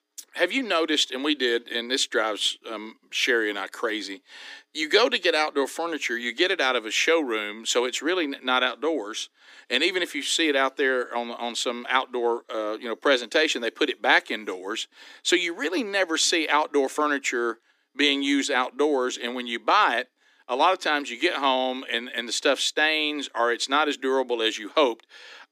Have you noticed? And we did, and this drives um, Sherry and I crazy you go to get outdoor furniture you get it out of a showroom so it's really not outdoors and even if you see it out there on, on some outdoor uh, you know presentation they put it back indoors so you really never see outdoor furniture being used outdoors and when you buy it a lot of times you get home and and the stuff stains or it's not as durable as you hoped